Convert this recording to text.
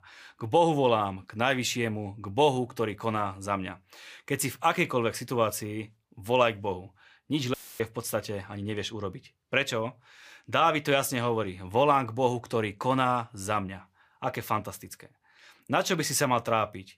K Bohu volám, k najvyššiemu, k Bohu, ktorý koná za mňa. Keď si v akejkoľvek situácii, volaj k Bohu. Nič lepšie v podstate ani nevieš urobiť. Prečo? Dávid to jasne hovorí. Volám k Bohu, ktorý koná za mňa. Aké fantastické. Na čo by si sa mal trápiť?